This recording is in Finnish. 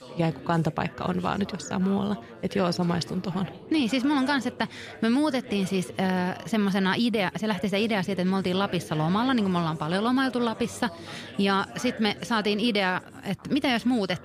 ja ikään kuin kantapaikka on vaan nyt jossain muualla. Että joo, samaistun tuohon. Niin, siis mulla on kanssa, että me muutettiin siis äh, semmoisena idea, se lähti se idea siitä, että me oltiin Lapissa lomalla, niin kuin me ollaan paljon lomailtu Lapissa. Ja sitten me saatiin idea, että mitä jos